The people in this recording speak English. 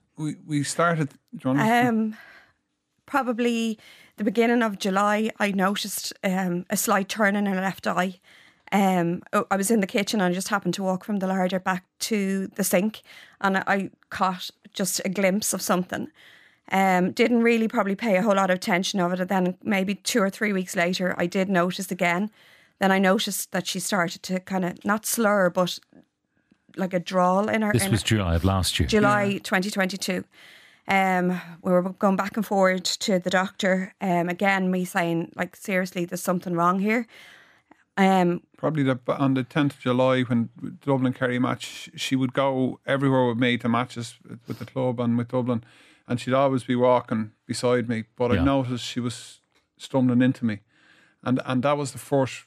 We we started do you want to um speak? probably the beginning of July I noticed um, a slight turn in the left eye. Um I was in the kitchen and I just happened to walk from the larder back to the sink and I, I caught just a glimpse of something. Um, didn't really probably pay a whole lot of attention of it and then maybe two or three weeks later I did notice again then I noticed that she started to kind of not slur but like a drawl in her this in was her, July of last year July yeah. 2022 um, we were going back and forth to the doctor um, again me saying like seriously there's something wrong here um, probably the, on the 10th of July when Dublin Kerry match she would go everywhere with me to matches with the club and with Dublin and she'd always be walking beside me, but I yeah. noticed she was stumbling into me, and and that was the first